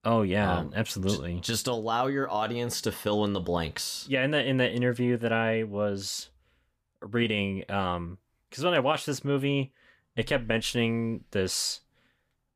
Oh yeah, um, absolutely. Just, just allow your audience to fill in the blanks. Yeah, in that in the interview that I was reading, um because when I watched this movie, it kept mentioning this,